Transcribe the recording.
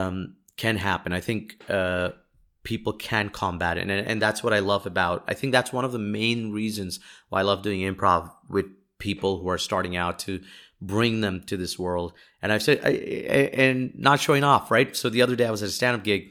can happen. I think. Uh, people can combat it and, and that's what i love about i think that's one of the main reasons why i love doing improv with people who are starting out to bring them to this world and i've said I, I, and not showing off right so the other day i was at a stand-up gig